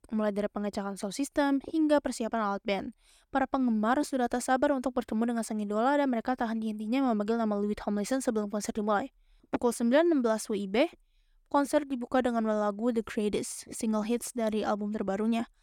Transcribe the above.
mulai dari pengecekan sound system hingga persiapan alat band. Para penggemar sudah tak sabar untuk bertemu dengan sang idola dan mereka tahan di intinya memanggil nama Louis Tomlinson sebelum konser dimulai. Pukul 9.16 WIB, konser dibuka dengan lagu The Greatest, single hits dari album terbarunya.